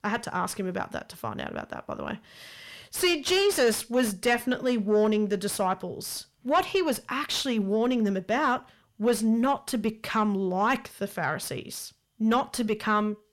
I had to ask him about that to find out about that, by the way. See, Jesus was definitely warning the disciples. What he was actually warning them about was not to become like the Pharisees, not to become